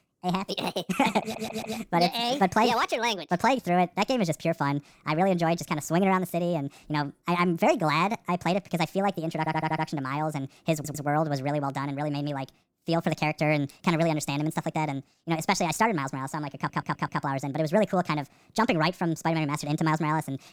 a, yeah. yeah, but play. Yeah, watch your language. But playing through it, that game is just pure fun. I really enjoyed just kind of swinging around the city, and you know, I, I'm very glad I played it because I feel like the introduction to Miles and his world was really well done and really made me like feel for the character and kind of really understand him and stuff like that. And you know, especially I started Miles Morales, so I'm like a couple hours in, but it was really cool, kind of jumping right from Spider-Man Remastered into Miles Morales and